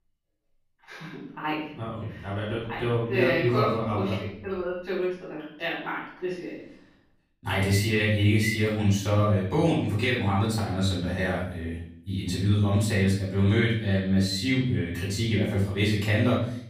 Nej. Nå, okay. Det var, nej, det var det lige for at Det er muslim, eller hvad er det der Ja, nej, det siger jeg ikke. Nej, det siger jeg ikke, siger hun så. Bogen, den forkerte Mohammed tegner, som der her... Øh i interviewet omtales, er blevet mødt af massiv kritik, i hvert fald fra visse kanter.